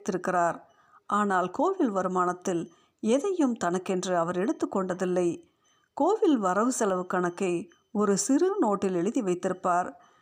ஆனால் கோவில் வருமானத்தில் எதையும் தனக்கென்று அவர் எடுத்துக்கொண்டதில்லை கோவில் வரவு செலவு கணக்கை ஒரு சிறு நோட்டில் எழுதி வைத்திருப்பார்